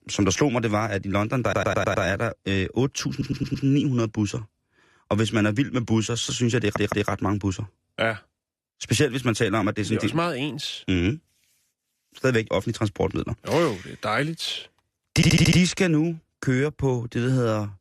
som der slog mig, det var, at i London, der er der 8.900 busser. Og hvis man er vild med busser, så synes jeg, det er ret mange busser. Ja. Specielt hvis man taler om, at det er sådan Det er en del... også meget ens. Mm-hmm. Stadigvæk offentlige transportmidler. Jo jo, det er dejligt. De skal nu køre på det, der hedder